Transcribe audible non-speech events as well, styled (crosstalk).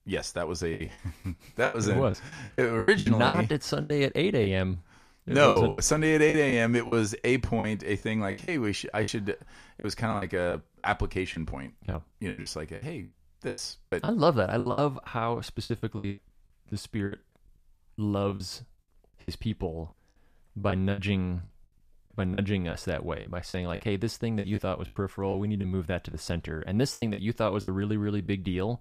yes that was a (laughs) that was it a, was it originally not at sunday at 8 a.m no a, sunday at 8 a.m it was a point a thing like hey we should i should it was kind of like a application point yeah you know just like a, hey this but i love that i love how specifically the spirit loves his people by nudging by nudging us that way by saying like hey this thing that you thought was peripheral we need to move that to the center and this thing that you thought was a really really big deal